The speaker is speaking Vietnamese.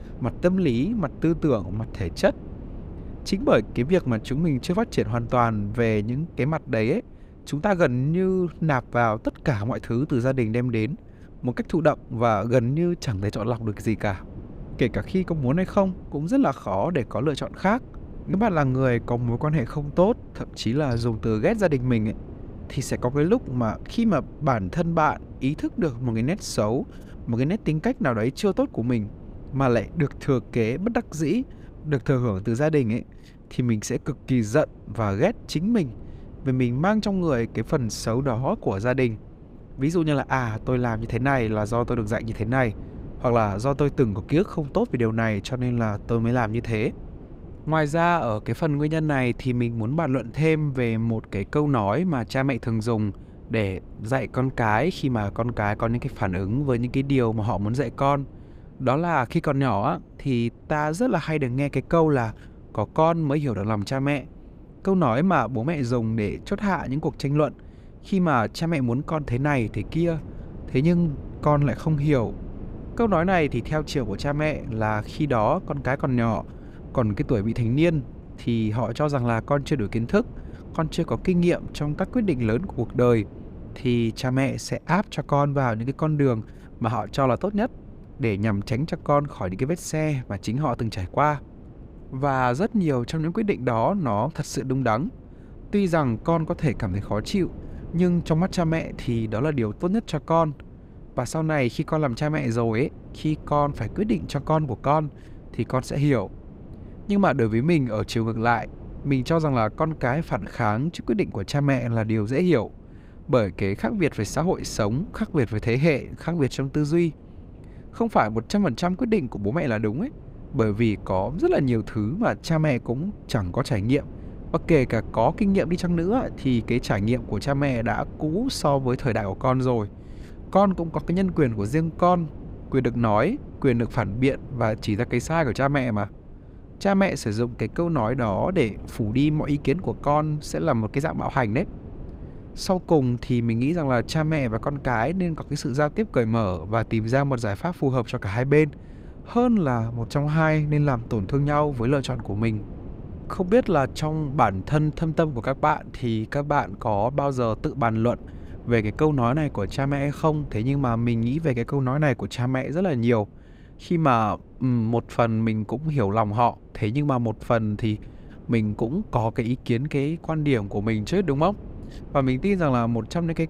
mặt tâm lý, mặt tư tưởng, mặt thể chất. Chính bởi cái việc mà chúng mình chưa phát triển hoàn toàn về những cái mặt đấy ấy, chúng ta gần như nạp vào tất cả mọi thứ từ gia đình đem đến một cách thụ động và gần như chẳng thể chọn lọc được gì cả. Kể cả khi có muốn hay không, cũng rất là khó để có lựa chọn khác. Nếu bạn là người có mối quan hệ không tốt, thậm chí là dùng từ ghét gia đình mình ấy, thì sẽ có cái lúc mà khi mà bản thân bạn ý thức được một cái nét xấu, một cái nét tính cách nào đấy chưa tốt của mình mà lại được thừa kế bất đắc dĩ, được thừa hưởng từ gia đình ấy thì mình sẽ cực kỳ giận và ghét chính mình vì mình mang trong người cái phần xấu đó của gia đình. Ví dụ như là à tôi làm như thế này là do tôi được dạy như thế này hoặc là do tôi từng có ký ức không tốt về điều này cho nên là tôi mới làm như thế. Ngoài ra ở cái phần nguyên nhân này thì mình muốn bàn luận thêm về một cái câu nói mà cha mẹ thường dùng để dạy con cái khi mà con cái có những cái phản ứng với những cái điều mà họ muốn dạy con đó là khi còn nhỏ thì ta rất là hay được nghe cái câu là có con mới hiểu được lòng cha mẹ câu nói mà bố mẹ dùng để chốt hạ những cuộc tranh luận khi mà cha mẹ muốn con thế này thế kia thế nhưng con lại không hiểu câu nói này thì theo chiều của cha mẹ là khi đó con cái còn nhỏ còn cái tuổi vị thành niên thì họ cho rằng là con chưa đủ kiến thức con chưa có kinh nghiệm trong các quyết định lớn của cuộc đời thì cha mẹ sẽ áp cho con vào những cái con đường mà họ cho là tốt nhất để nhằm tránh cho con khỏi những cái vết xe mà chính họ từng trải qua và rất nhiều trong những quyết định đó nó thật sự đúng đắn tuy rằng con có thể cảm thấy khó chịu nhưng trong mắt cha mẹ thì đó là điều tốt nhất cho con và sau này khi con làm cha mẹ rồi ấy khi con phải quyết định cho con của con thì con sẽ hiểu nhưng mà đối với mình ở chiều ngược lại mình cho rằng là con cái phản kháng trước quyết định của cha mẹ là điều dễ hiểu bởi cái khác biệt về xã hội sống, khác biệt về thế hệ, khác biệt trong tư duy. Không phải 100% quyết định của bố mẹ là đúng ấy, bởi vì có rất là nhiều thứ mà cha mẹ cũng chẳng có trải nghiệm. Và kể cả có kinh nghiệm đi chăng nữa thì cái trải nghiệm của cha mẹ đã cũ so với thời đại của con rồi. Con cũng có cái nhân quyền của riêng con, quyền được nói, quyền được phản biện và chỉ ra cái sai của cha mẹ mà. Cha mẹ sử dụng cái câu nói đó để phủ đi mọi ý kiến của con sẽ là một cái dạng bạo hành đấy. Sau cùng thì mình nghĩ rằng là cha mẹ và con cái nên có cái sự giao tiếp cởi mở và tìm ra một giải pháp phù hợp cho cả hai bên, hơn là một trong hai nên làm tổn thương nhau với lựa chọn của mình. Không biết là trong bản thân thâm tâm của các bạn thì các bạn có bao giờ tự bàn luận về cái câu nói này của cha mẹ hay không? Thế nhưng mà mình nghĩ về cái câu nói này của cha mẹ rất là nhiều. Khi mà một phần mình cũng hiểu lòng họ, thế nhưng mà một phần thì mình cũng có cái ý kiến cái quan điểm của mình chứ đúng không? và mình tin rằng là một trong những cái